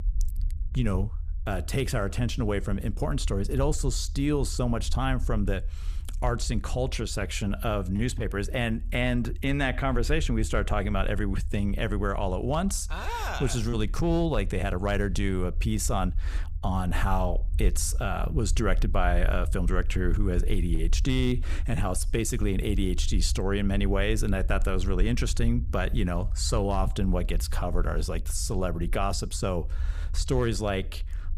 you know uh, takes our attention away from important stories it also steals so much time from the Arts and culture section of newspapers, and and in that conversation, we started talking about everything everywhere all at once, ah. which is really cool. Like they had a writer do a piece on on how it's uh, was directed by a film director who has ADHD, and how it's basically an ADHD story in many ways. And I thought that was really interesting. But you know, so often what gets covered are like celebrity gossip. So stories like